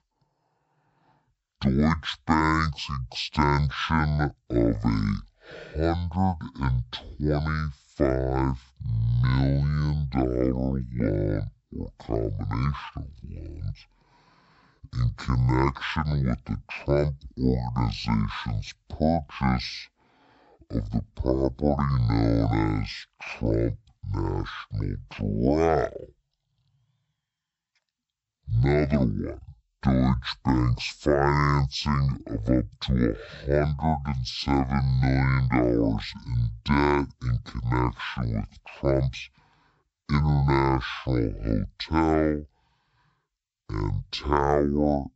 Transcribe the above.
Deutsche Bank's extension of a $125 million loan or combination of loans in connection with the Trump organization's purchase of the property known as Trump National Doral. Another one, Deutsche Bank's financing of up to $107 million in debt in connection with Trump's International Hotel and Tower